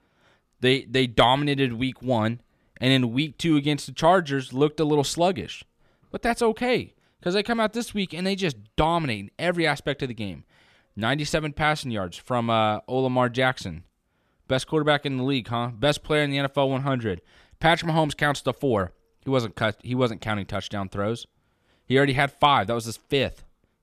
They they dominated week 1 and in week 2 against the Chargers looked a little sluggish. But that's okay cuz they come out this week and they just dominate in every aspect of the game. 97 passing yards from uh, Olamar Jackson, best quarterback in the league, huh? Best player in the NFL 100. Patrick Mahomes counts to four. He wasn't cut, he wasn't counting touchdown throws. He already had five. That was his fifth.